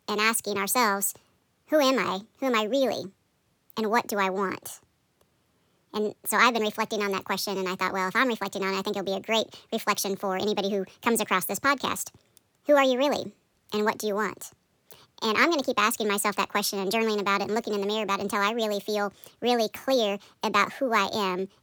and asking ourselves, who am I? Who am I really? And what do I want? And so I've been reflecting on that question. And I thought, well, if I'm reflecting on it, I think it'll be a great reflection for anybody who comes across this podcast. Who are you really? And what do you want? and i'm going to keep asking myself that question and journaling about it and looking in the mirror about it until i really feel really clear about who i am